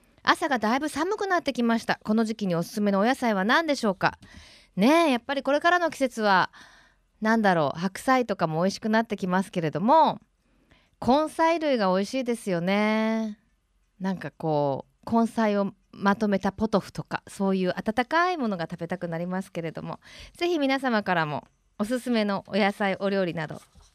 朝がだいぶ寒くなってきましたこの時期におすすめのお野菜は何でしょうかねえやっぱりこれからの季節はなんだろう白菜とかも美味しくなってきますけれども根菜類が美味しいですよねなんかこう根菜をまとめたポトフとかそういう温かいものが食べたくなりますけれどもぜひ皆様からもおすすめのお野菜お料理など